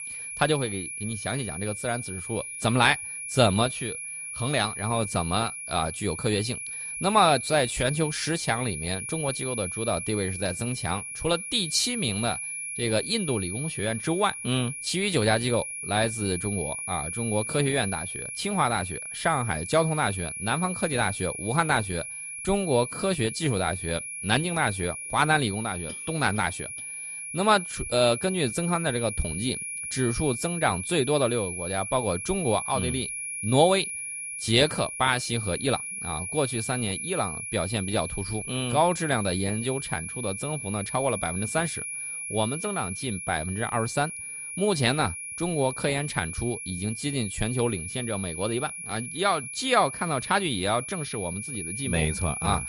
，他就会给给你详细讲这个自然指数怎么来，怎么去衡量，然后怎么啊具有科学性。那么在全球十强里面，中国机构的主导地位是在增强，除了第七名的。这个印度理工学院之外，嗯，其余九家机构来自中国啊，中国科学院大学、清华大学、上海交通大学、南方科技大学、武汉大学、中国科学技术大学、南京大学、南大学华南理工大学、东南大学。那么，呃，根据曾康的这个统计，指数增长最多的六个国家包括中国、奥地利、嗯、挪威、捷克、巴西和伊朗啊。过去三年，伊朗表现比较突出、嗯，高质量的研究产出的增幅呢超过了百分之三十。我们增长近百分之二十三，目前呢，中国科研产出已经接近全球领先着美国的一半啊。要既要看到差距，也要正视我们自己的进步。没错啊,啊